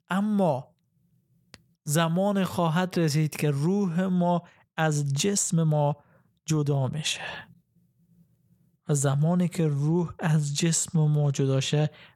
اما زمان خواهد رسید که روح ما از جسم ما جدا میشه و زمانی که روح از جسم ما جدا شه